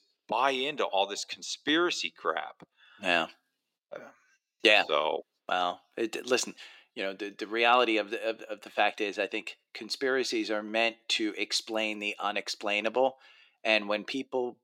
buy into all this conspiracy crap yeah uh, yeah so well it, listen you know the, the reality of the of, of the fact is i think conspiracies are meant to explain the unexplainable and when people